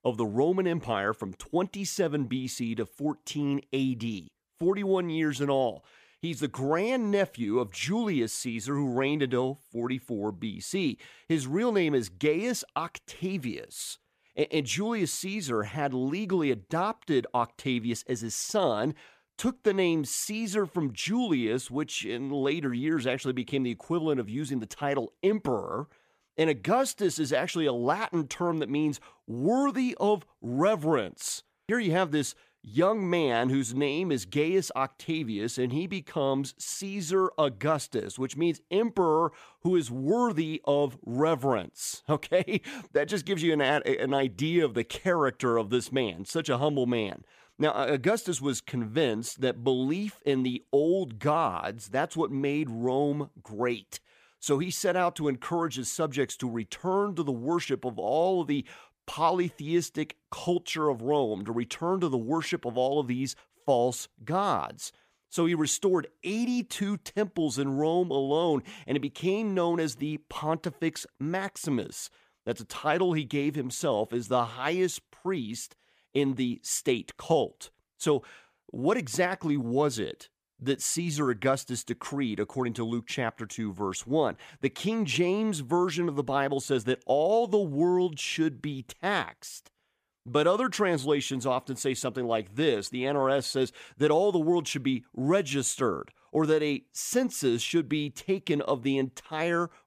of the Roman Empire from 27 BC to 14 AD, 41 years in all. He's the grandnephew of Julius Caesar, who reigned until 44 BC. His real name is Gaius Octavius. And Julius Caesar had legally adopted Octavius as his son, took the name Caesar from Julius, which in later years actually became the equivalent of using the title emperor and augustus is actually a latin term that means worthy of reverence here you have this young man whose name is gaius octavius and he becomes caesar augustus which means emperor who is worthy of reverence okay that just gives you an idea of the character of this man such a humble man. now augustus was convinced that belief in the old gods that's what made rome great. So, he set out to encourage his subjects to return to the worship of all of the polytheistic culture of Rome, to return to the worship of all of these false gods. So, he restored 82 temples in Rome alone, and it became known as the Pontifex Maximus. That's a title he gave himself as the highest priest in the state cult. So, what exactly was it? That Caesar Augustus decreed, according to Luke chapter 2, verse 1. The King James Version of the Bible says that all the world should be taxed, but other translations often say something like this The NRS says that all the world should be registered, or that a census should be taken of the entire